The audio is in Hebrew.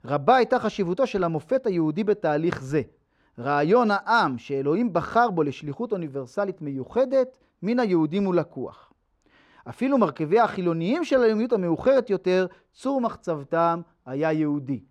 רבה הייתה חשיבותו של המופת היהודי בתהליך זה. רעיון העם שאלוהים בחר בו לשליחות אוניברסלית מיוחדת, מן היהודים הוא לקוח. אפילו מרכיביה החילוניים של הלאומיות המאוחרת יותר, צור מחצבתם היה יהודי.